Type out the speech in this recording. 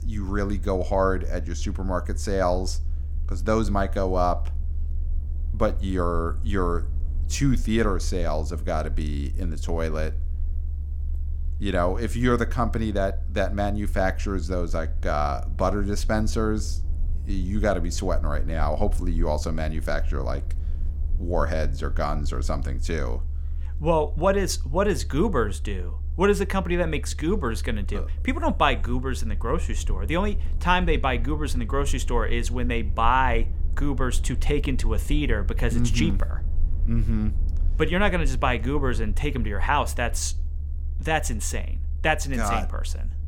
you really go hard at your supermarket sales because those might go up but your, your two theater sales have got to be in the toilet you know if you're the company that, that manufactures those like uh, butter dispensers you got to be sweating right now hopefully you also manufacture like warheads or guns or something too well what is what does goobers do what is the company that makes goobers going to do Ugh. people don't buy goobers in the grocery store the only time they buy goobers in the grocery store is when they buy goobers to take into a theater because it's mm-hmm. cheaper mm-hmm. but you're not going to just buy goobers and take them to your house that's that's insane that's an insane God. person